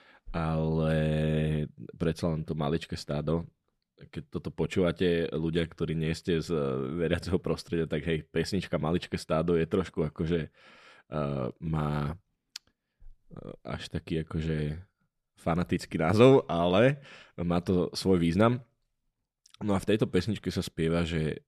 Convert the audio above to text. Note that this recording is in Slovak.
ale predsa len to maličké stádo. Keď toto počúvate, ľudia, ktorí nie ste z veriaceho prostredia, tak hej, pesnička maličké stádo je trošku akože má až taký akože fanatický názov, ale má to svoj význam. No a v tejto pesničke sa spieva, že